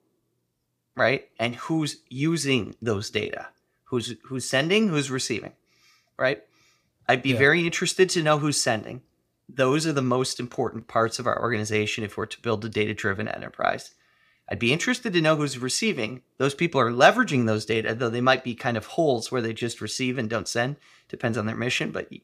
right? And who's using those data. Who's, who's sending who's receiving right i'd be yeah. very interested to know who's sending those are the most important parts of our organization if we're to build a data-driven enterprise i'd be interested to know who's receiving those people are leveraging those data though they might be kind of holes where they just receive and don't send depends on their mission but